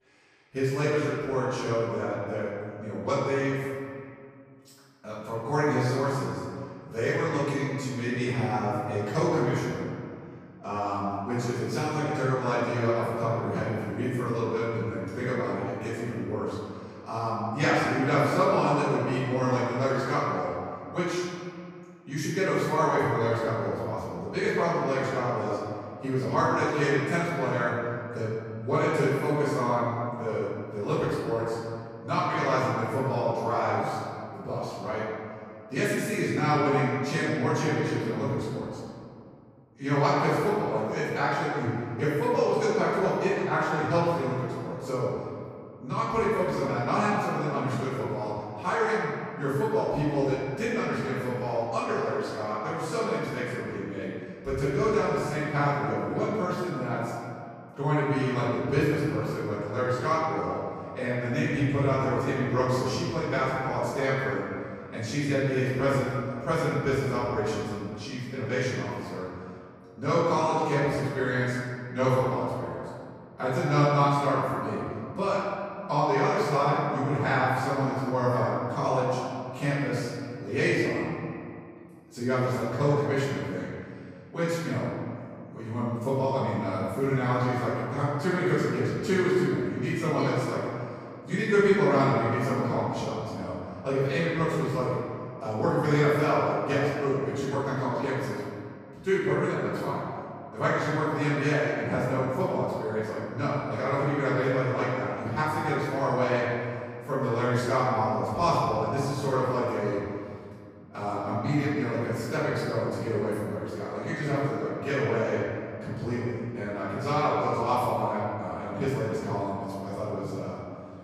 his latest report showed that that you know what they've uh, for, according to his sources they were looking to maybe have a co-commissioner um which if it sounds like a terrible idea off the top of your head if you read for a little bit and then think about it it gets even worse. Yeah, so you would have someone that would be more like the Larry Scott role, which you should get as far away from the Larry Scott role as possible. The biggest problem with Larry Scott was he was a Harvard-educated tennis player that wanted to focus on the the Olympic sports, not realizing that football drives the bus. Right? The SEC is now winning champ more championships in Olympic sports. You know why? Because football. Like it's actually you. If football was good, the Pac-12 it actually helps the Olympic sports. So. Not putting focus on that, not having someone that understood football, hiring your football people that didn't understand football under Larry Scott, there were so many mistakes that were being made. But to go down the same path, where you have one person that's going to be like the business person, like the Larry Scott role, and the name he put out there was Amy Brooks. So she played basketball at Stanford, and she's NBA's president, uh, president of business operations and chief innovation officer. No college campus experience, no football experience. That's a non-starter for me, but. On the other side, you would have someone that's more of a college campus liaison. So you have this like co commissioner thing, which, you know, you want football, I mean, uh, food analogies like too many cooks in the kitchen. Two is too many. You need someone yes. that's like, you need good people around it, but you need someone calling the shots, you know? Like if Amy Brooks was like uh, working for the NFL, like, yes, boom, and she worked on college campuses, dude, put her in there. That's fine. The fact that she's working for the NBA and has no football experience, like no, like I don't think you could have anybody like that. You have to get as far away from the Larry Scott model as possible, and this is sort of like a uh, a medium, you know, like a stepping stone to get away from Larry Scott. Like you just have to like get away completely. And Kanzano uh, goes off on it uh, on his latest column. It's I thought it was uh,